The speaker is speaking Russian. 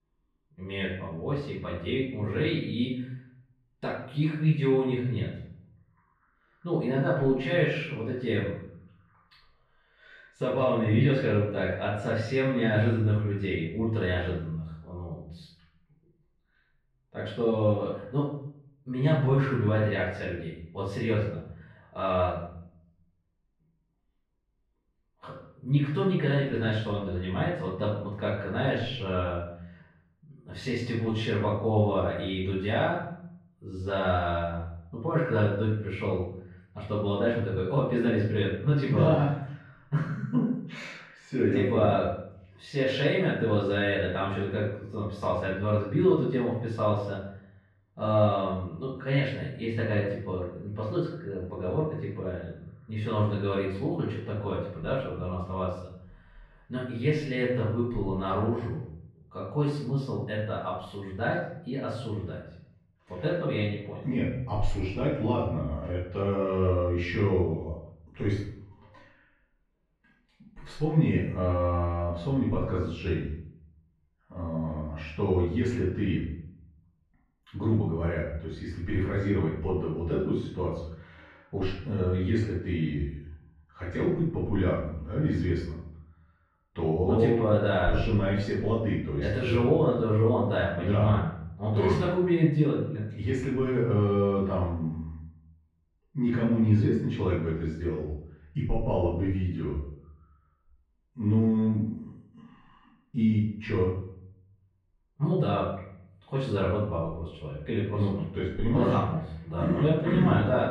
имеют по 8, по 9 мужей, и таких видео у них нет. Ну, иногда получаешь вот эти забавные видео, скажем так, от совсем неожиданных людей, ультра неожиданных. Ну, так что, ну меня больше убивает реакция людей. вот серьезно. А, никто никогда не признает, что он где занимается. вот вот как, знаешь, все стебут Щербакова и дудя за. Ну помнишь, когда дудь пришел, а что было дальше, он такой, о, пиздались, привет. ну типа да. вот, все, я Типа все шеймят его за это, там что-то как кто-то написался, Эдвард Билл в эту тему вписался. Ну, конечно, есть такая, типа, не как то поговорка, типа, не все нужно говорить слух или что-то такое, типа, да, что-то должно оставаться. Но если это выплыло наружу, какой смысл это обсуждать и осуждать? Вот этого я не понял. Нет, обсуждать, ладно, это еще, то есть вспомни, э, вспомни подкаст с Женей, э, что если ты, грубо говоря, то есть если перефразировать под вот эту ситуацию, уж э, если ты хотел быть популярным, да, известным, то ну, типа, да. пожинай все плоды. То есть... Это же он, это же он, да, я понимаю. Да. Он тоже то есть... так умеет делать, блин. Если бы э, там никому неизвестный человек бы это сделал, и попало бы видео, ну и чё? Ну да, хочет заработать бабок просто человек или просто, ну, ну, то, ну то есть понимаешь? Что... да. Ну я понимаю, да.